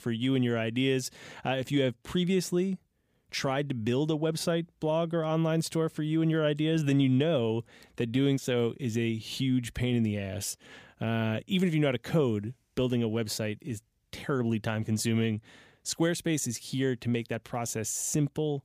for you and your ideas. Uh, if you have previously Tried to build a website, blog, or online store for you and your ideas, then you know that doing so is a huge pain in the ass. Uh, even if you know how to code, building a website is terribly time consuming. Squarespace is here to make that process simple,